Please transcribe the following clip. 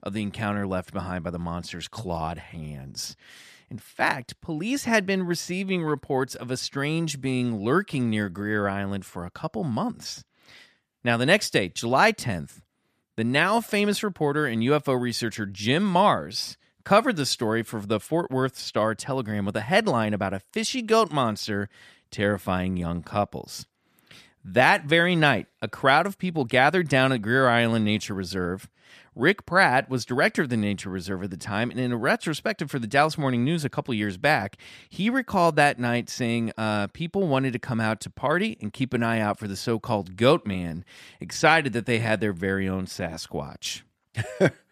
of the encounter left behind by the monster's clawed hands. In fact, police had been receiving reports of a strange being lurking near Greer Island for a couple months. Now, the next day, July 10th, the now famous reporter and UFO researcher Jim Mars covered the story for the Fort Worth Star Telegram with a headline about a fishy goat monster terrifying young couples. That very night, a crowd of people gathered down at Greer Island Nature Reserve. Rick Pratt was director of the Nature Reserve at the time, and in a retrospective for the Dallas Morning News a couple years back, he recalled that night saying, uh, People wanted to come out to party and keep an eye out for the so called Goat Man, excited that they had their very own Sasquatch.